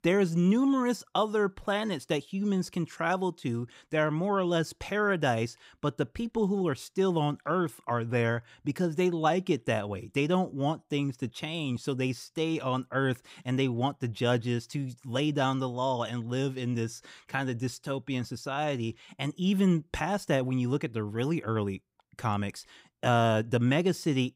There's numerous other planets that humans can travel to that are more or less paradise, but the people who are still on Earth are there because they like it that way. They don't want things to change, so they stay on Earth and they want the judges to lay down the law and live in this kind of dystopian society. And even past that, when you look at the really early comics, uh, the megacity